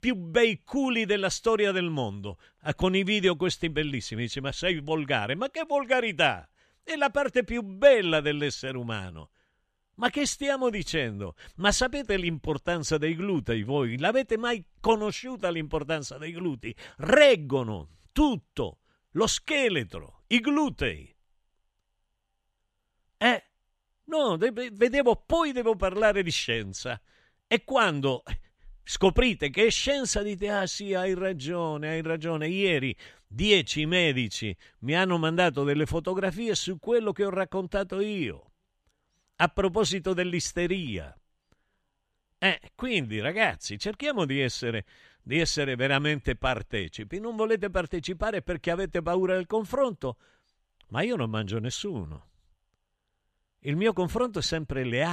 più bei culi della storia del mondo, con i video questi bellissimi, dice ma sei volgare, ma che volgarità! È la parte più bella dell'essere umano. Ma che stiamo dicendo? Ma sapete l'importanza dei glutei voi? L'avete mai conosciuta l'importanza dei glutei? Reggono! Tutto, lo scheletro, i glutei. Eh, no, vedevo, poi devo parlare di scienza. E quando scoprite che è scienza, dite ah sì, hai ragione, hai ragione. Ieri dieci medici mi hanno mandato delle fotografie su quello che ho raccontato io a proposito dell'isteria. Eh, quindi ragazzi cerchiamo di essere, di essere veramente partecipi, non volete partecipare perché avete paura del confronto, ma io non mangio nessuno, il mio confronto è sempre